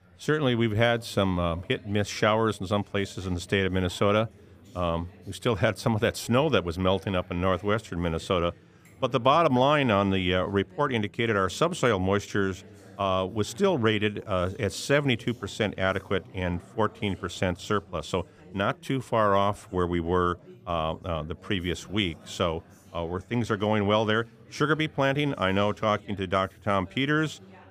Certainly, we've had some uh, hit and miss showers in some places in the state of Minnesota. Um, we still had some of that snow that was melting up in northwestern Minnesota. But the bottom line on the uh, report indicated our subsoil moistures. Uh, was still rated uh, at 72% adequate and 14% surplus so not too far off where we were uh, uh, the previous week so uh, where things are going well there sugar beet planting i know talking to dr tom peters